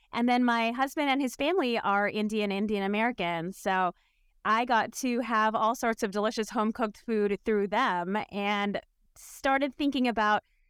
and then my husband and his family are indian indian americans so i got to have all sorts of delicious home cooked food through them and started thinking about